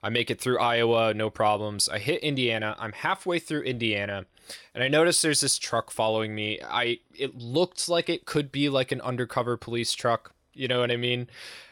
i make it through iowa no problems i hit indiana i'm halfway through indiana and i notice there's this truck following me i it looked like it could be like an undercover police truck you know what i mean